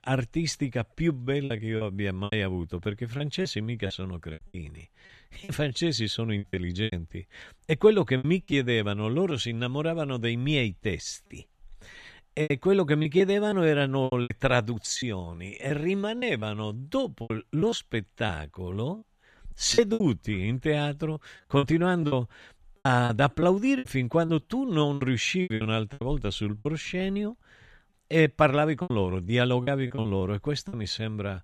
artistica più bella che io abbia mai avuto. Perché i francesi mica sono cretini. I francesi sono intelligenti e quello che mi chiedevano loro si innamoravano dei miei testi e quello che mi chiedevano erano le traduzioni e rimanevano dopo lo spettacolo seduti in teatro continuando ad applaudire fin quando tu non riuscivi un'altra volta sul proscenio e parlavi con loro, dialogavi con loro e questa mi sembra